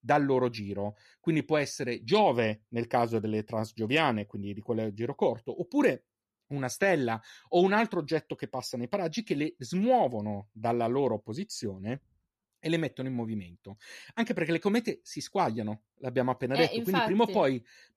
dal loro giro, quindi può essere Giove nel caso delle transgioviane, quindi di quelle a giro corto, oppure una stella o un altro oggetto che passa nei paraggi che le smuovono dalla loro posizione e le mettono in movimento. Anche perché le comete si squagliano, l'abbiamo appena eh, detto. Infatti... Quindi, prima o, poi,